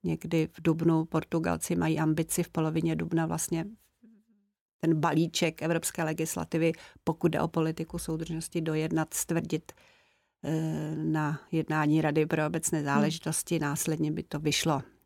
Někdy v Dubnu Portugalci mají ambici v polovině Dubna vlastně ten balíček evropské legislativy, pokud jde o politiku soudržnosti dojednat, stvrdit na jednání Rady pro obecné záležitosti, následně by to vyšlo